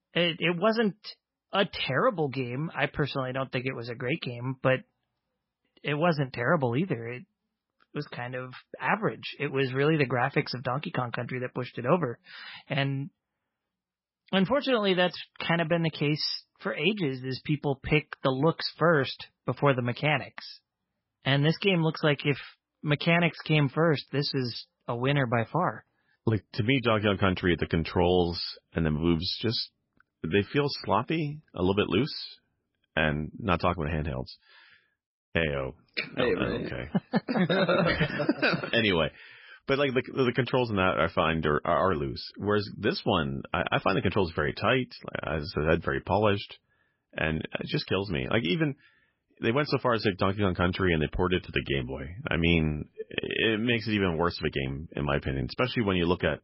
it it wasn't a terrible game I personally don't think it was a great game but it wasn't terrible either it, it was kind of average it was really the graphics of Donkey Kong Country that pushed it over and Unfortunately, that's kind of been the case for ages. Is people pick the looks first before the mechanics, and this game looks like if mechanics came first, this is a winner by far. Like to me, Donkey on Country, the controls and the moves just they feel sloppy, a little bit loose, and not talking about handhelds. ayo uh, okay. anyway. But like the, the controls in that, I find are, are, are loose. Whereas this one, I, I find the controls very tight. As like I said, very polished, and it just kills me. Like even they went so far as to like Donkey Kong Country and they ported it to the Game Boy. I mean, it makes it even worse of a game, in my opinion. Especially when you look at